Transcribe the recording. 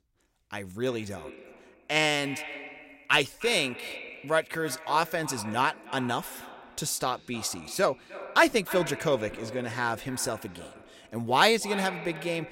I really don't. And I think. Rutgers offense is not enough to stop BC. So I think Phil Drakovic is going to have himself a game. And why is he going to have a big game?